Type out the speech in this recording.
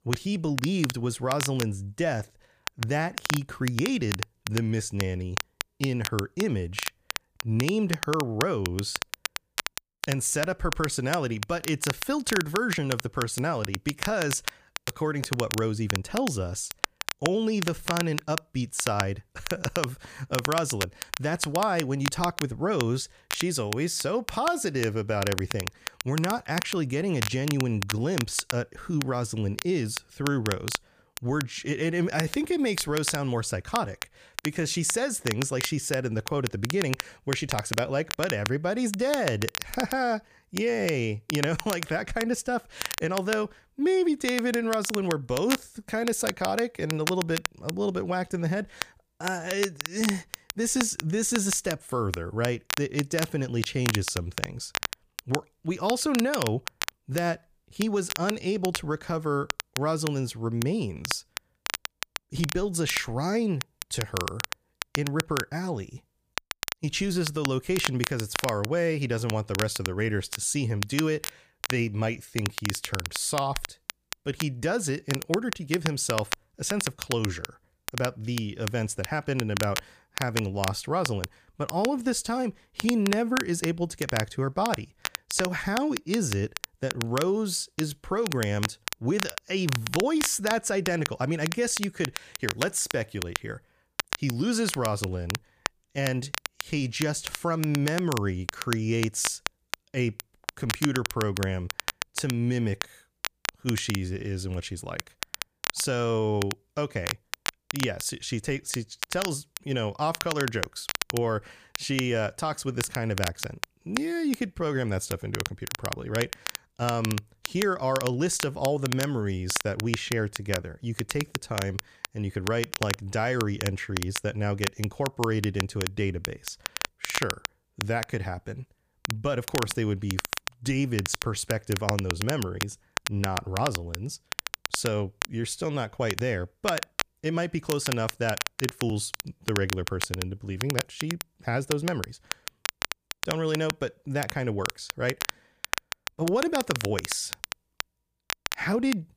what he believed was Rosalind's death that he created the Miss Nanny in her image, named her Rose, and set up her personality. But it's a filtered version of the personality because, according to what Rose even tells us, only the fun and upbeat side of, of Rosalind. That's why when you talk with Rose, she's always so positive about everything. We're not actually getting a genuine glimpse at who Rosalind is through Rose we I think it makes Rose sound more psychotic because she says things like she said in the quote at the beginning, where she talks about like, "But everybody's dead, yay!" You know, like that kind of stuff. And although maybe David and Rosalind were both kind of psychotic and a little bit, a little bit whacked in the head, uh, this is this is a step further, right? It, it definitely changes some things. We we also know that he was unable to recover. Rosalind's remains. He builds a shrine to her in Ripper Alley. He chooses the location because it's far away. He doesn't want the rest of the Raiders to see him do it. They might think he's turned soft, but he does it in order to give himself a sense of closure about the events that happened and about having lost Rosalind. But all of this time, he never is able to get back to her body. So, how is it that Rose is programmed? With a voice that's identical. I mean, I guess you could. Here, let's speculate here. He loses Rosalind and he just from memory creates a computer program to mimic who she is and what she's like. So, okay. Yes, yeah, so she takes, she tells, you know, off color jokes or she uh, talks with this kind of accent. Yeah, you could program that stuff into a computer, probably, right? Um, here are a list of all the memories that we share together. You could take the time and you could write like diary entries that now get incorporated into a database. Sure, that could happen. But of course, they would be David's perspective on those memories, not Rosalind's. So you're still not quite there, but it might be close enough that it fools the regular person into believing that she has those memories. Don't really know, but that kind of works, right? But what about the voice? How did